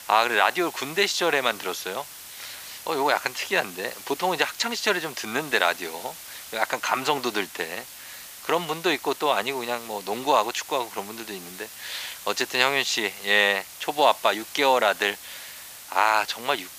아, 그래, 라디오를 군대 시절에만 들었어요? 어, 이거 약간 특이한데? 보통 이제 학창시절에 좀 듣는데, 라디오. 약간 감성도 들 때. 그런 분도 있고 또 아니고 그냥 뭐 농구하고 축구하고 그런 분들도 있는데. 어쨌든 형윤씨, 예, 초보 아빠, 6개월 아들. 아, 정말